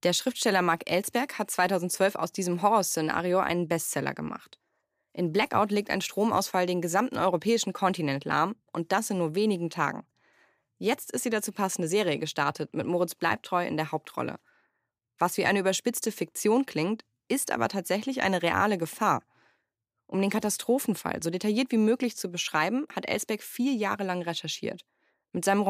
Der Schriftsteller Mark Elsberg hat 2012 aus diesem Horrorszenario einen Bestseller gemacht. In Blackout legt ein Stromausfall den gesamten europäischen Kontinent lahm, und das in nur wenigen Tagen. Jetzt ist die dazu passende Serie gestartet, mit Moritz Bleibtreu in der Hauptrolle. Was wie eine überspitzte Fiktion klingt, ist aber tatsächlich eine reale Gefahr. Um den Katastrophenfall so detailliert wie möglich zu beschreiben, hat Elsbeck vier Jahre lang recherchiert. Mit seinem